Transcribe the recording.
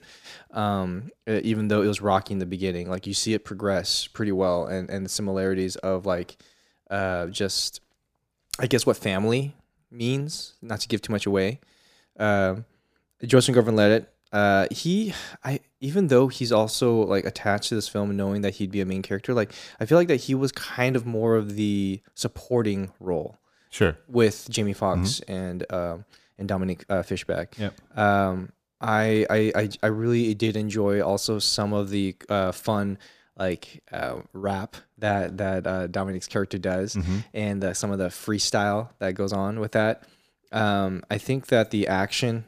Um, even though it was rocky in the beginning, like you see it progress pretty well and, and the similarities of, like, uh, just I guess what family means, not to give too much away. Um uh, Jo led it. Uh, he I even though he's also like attached to this film knowing that he'd be a main character, like I feel like that he was kind of more of the supporting role sure with Jamie Fox mm-hmm. and uh, and Dominic uh, Fishback. Yeah. Um, I, I, I I really did enjoy also some of the uh, fun like uh, rap that that uh, Dominic's character does mm-hmm. and the, some of the freestyle that goes on with that. I think that the action,